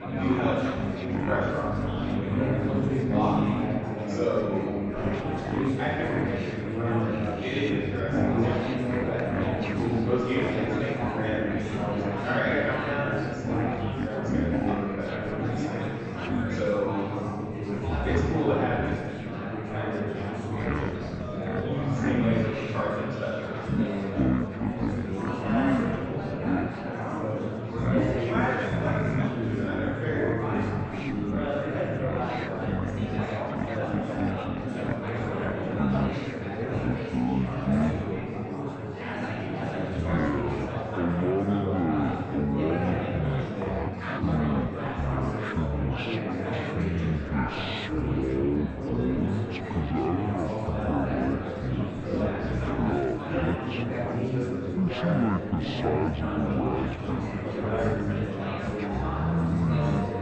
reactions to happen in organic material, which is why it causes sunburns and cancer, and also causes uh, resin to polymerize. So, like, yeah, it, it, those to a point are going to degrade, but we also see a lot of problems with these screens just because, like, the connectors aren't very good. Yeah. A lot of the a lot of the actual connections to the small boards, because I don't know if you've ever opened, opened sure. one up, but it's basically like the size of a Raspberry Pi. Mm-hmm. It's really